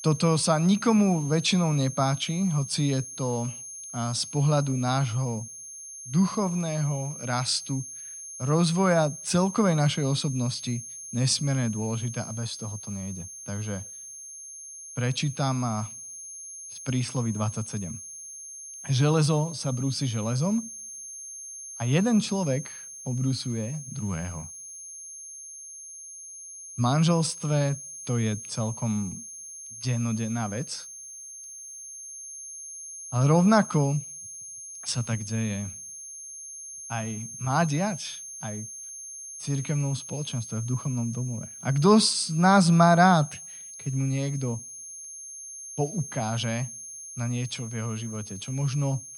Toto sa nikomu väčšinou nepáči, hoci je to z pohľadu nášho duchovného rastu, rozvoja celkovej našej osobnosti nesmierne dôležité a bez toho to nejde. Takže prečítam z príslovy 27. Železo sa brúsi železom a jeden človek, obrusuje druhého. V manželstve to je celkom dennodenná vec. Ale rovnako sa tak deje aj má diač, aj v církevnom spoločenstve, v duchovnom domove. A kto z nás má rád, keď mu niekto poukáže na niečo v jeho živote, čo možno